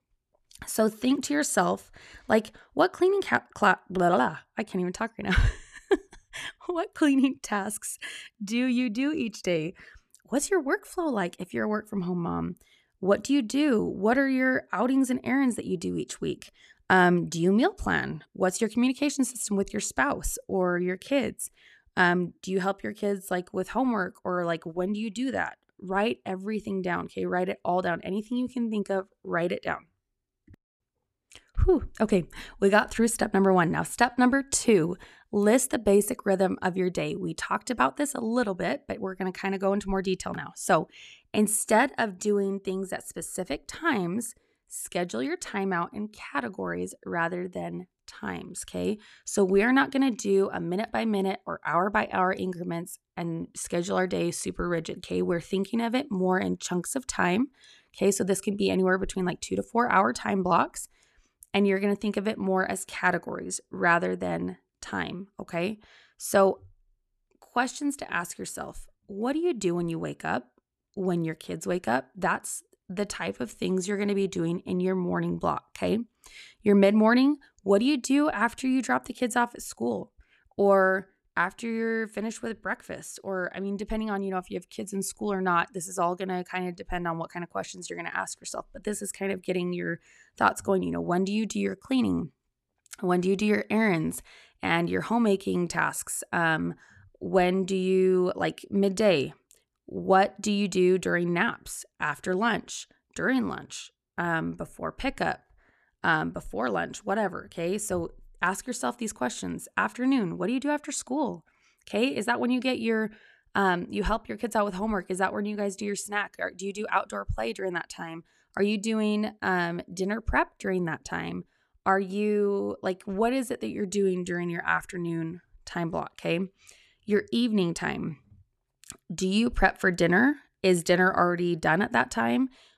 So think to yourself, like, what cleaning, ca- cla- blah, blah, blah, I can't even talk right now. what cleaning tasks do you do each day? What's your workflow like if you're a work from home mom? What do you do? What are your outings and errands that you do each week? Um, do you meal plan? What's your communication system with your spouse or your kids? Um, do you help your kids like with homework or like when do you do that? Write everything down. Okay, write it all down. Anything you can think of, write it down. Whew. Okay, we got through step number one. Now, step number two, list the basic rhythm of your day. We talked about this a little bit, but we're gonna kind of go into more detail now. So instead of doing things at specific times, schedule your time out in categories rather than. Times okay, so we are not going to do a minute by minute or hour by hour increments and schedule our day super rigid. Okay, we're thinking of it more in chunks of time. Okay, so this can be anywhere between like two to four hour time blocks, and you're going to think of it more as categories rather than time. Okay, so questions to ask yourself What do you do when you wake up? When your kids wake up, that's the type of things you're going to be doing in your morning block. Okay. Your mid morning, what do you do after you drop the kids off at school or after you're finished with breakfast? Or, I mean, depending on, you know, if you have kids in school or not, this is all going to kind of depend on what kind of questions you're going to ask yourself. But this is kind of getting your thoughts going. You know, when do you do your cleaning? When do you do your errands and your homemaking tasks? Um, when do you like midday? What do you do during naps? After lunch, during lunch, um, before pickup, um, before lunch, whatever. Okay. So ask yourself these questions. Afternoon, what do you do after school? Okay. Is that when you get your, um, you help your kids out with homework? Is that when you guys do your snack? Or do you do outdoor play during that time? Are you doing um, dinner prep during that time? Are you like, what is it that you're doing during your afternoon time block? Okay. Your evening time. Do you prep for dinner? Is dinner already done at that time?